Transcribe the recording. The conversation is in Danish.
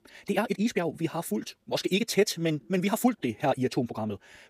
Det er et isbjerg, vi har fulgt. Måske ikke tæt, men, men vi har fulgt det her i atomprogrammet.